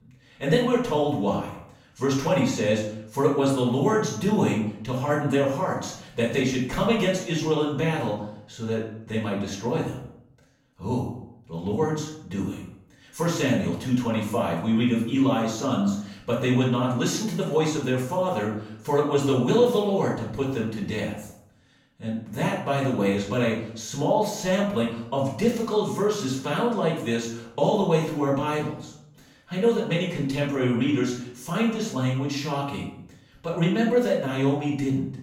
and then we're told why Verse 20 says, For it was the Lord's doing to harden their hearts, that they should come against Israel in battle, so that they might destroy them. Oh, the Lord's doing. 1 Samuel 2.25, we read of Eli's sons, But they would not listen to the voice of their father, for it was the will of the Lord to put them to death. And that, by the way, is but a small sampling of difficult verses found like this all the way through our Bibles. I know that many contemporary readers find this language shocking, but remember that Naomi didn't.